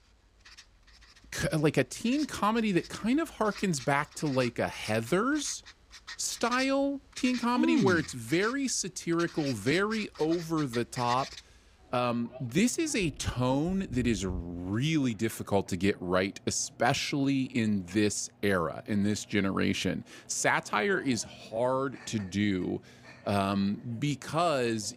like a teen comedy that kind of harkens back to like a heathers style teen comedy Ooh. where it's very satirical very over the top um, this is a tone that is really difficult to get right, especially in this era, in this generation. Satire is hard to do um, because